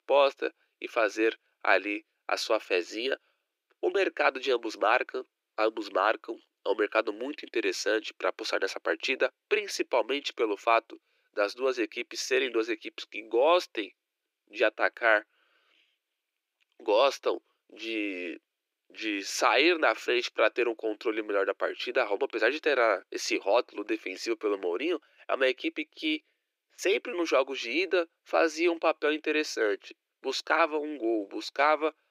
e fazer ali a sua fezinha. O mercado de ambos marcam, ambos marcam, é um mercado muito interessante para apostar nessa partida, principalmente pelo fato das duas equipes serem duas equipes que gostem de atacar, gostam de de sair na frente para ter um controle melhor da partida, a Roma, apesar de ter esse rótulo defensivo pelo Mourinho, é uma equipe que sempre nos jogos de ida fazia um papel interessante. Buscava um gol, buscava